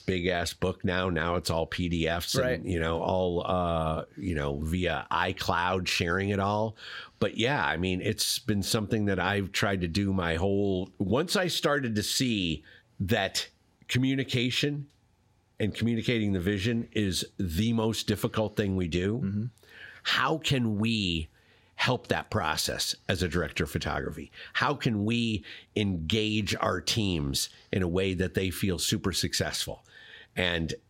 big ass book. Now, now it's all PDFs, right? And, you know, all uh, you know, via iCloud sharing it all. But yeah, I mean, it's been something that I've tried to do my whole. Once I started to see that communication and communicating the vision is the most difficult thing we do. Mm-hmm. How can we? help that process as a director of photography how can we engage our teams in a way that they feel super successful and